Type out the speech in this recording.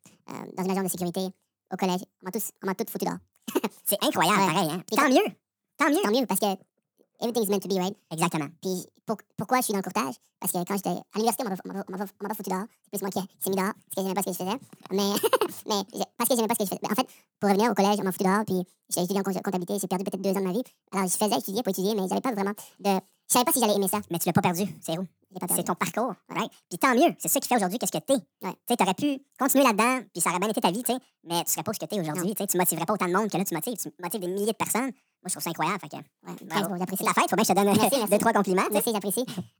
Euh, dans une agence de sécurité au collège. On m'a tous, on m'a toutes foutu d'or. C'est incroyable. Ouais. Pareil. Hein? Tant quoi? mieux. Tant mieux. Tant mieux parce que everything is meant to be, right? Exactement. Puis, pour, Pourquoi je suis dans le courtage? Parce que quand j'étais à l'université, on m'a pas, on m'a pas, on m'a pas, on m'a pas foutu d'or. C'est plus moi qui, qui s'est mis dehors. parce que, j'aimais ce que je n'aimais <Mais, rire> pas ce que je faisais. Mais, parce que je n'aimais pas ce que je faisais. En fait... Pour revenir au collège, on m'a foutu dehors. Puis j'ai étudié en comptabilité. J'ai perdu peut-être deux ans de ma vie. Alors je faisais, étudier pour étudier, mais je pas vraiment de. Je savais pas si j'allais aimer ça. Mais tu ne l'as pas perdu, c'est où Je ne l'ai pas perdu. C'est ton parcours. Ouais. Right? Puis tant mieux, c'est ce qui fait aujourd'hui qu'est-ce que tu es. Ouais. Tu aurais pu continuer là-dedans, puis ça aurait bien été ta vie, mais tu ne serais pas ce que t'es tu es aujourd'hui. Tu ne motiverais pas autant de monde que là, tu motives. Tu motives des milliers de personnes. Moi, je trouve ça incroyable. Fait que, ouais, bravo. Thanks, bro, j'apprécie. C'est ta fête. Il faut bien que je te donne merci, deux, merci. trois compliments. Tu merci, sais. j'apprécie.